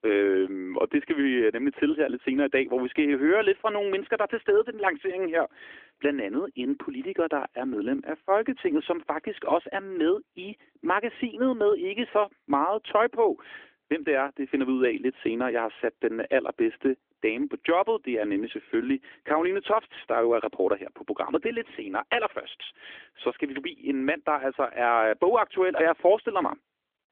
Øh, og det skal vi nemlig til her lidt senere i dag, hvor vi skal høre lidt fra nogle mennesker, der er til stede til den lancering her. Blandt andet en politiker, der er medlem af Folketinget, som faktisk også er med i magasinet med ikke så meget tøj på. Hvem det er, det finder vi ud af lidt senere. Jeg har sat den allerbedste dame på jobbet. Det er nemlig selvfølgelig Karoline Toft, der jo er reporter her på programmet. Det er lidt senere. Allerførst, så skal vi forbi en mand, der altså er bogaktuel. Og jeg forestiller mig,